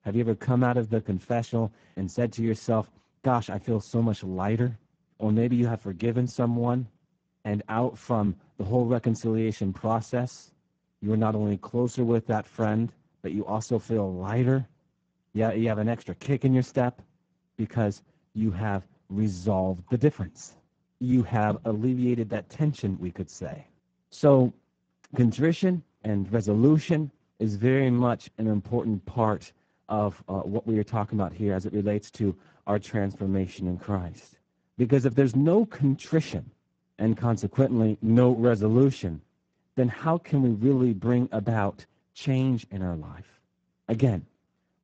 Have you ever come out of the confessional and said to yourself, Gosh, I feel so much lighter? Or maybe you have forgiven someone and out from the whole reconciliation process? You are not only closer with that friend, but you also feel lighter. Yeah, you, you have an extra kick in your step because you have resolved the difference. You have alleviated that tension, we could say. So, contrition and resolution is very much an important part of uh, what we are talking about here as it relates to our transformation in Christ. Because if there's no contrition and consequently no resolution, then how can we really bring about change in our life again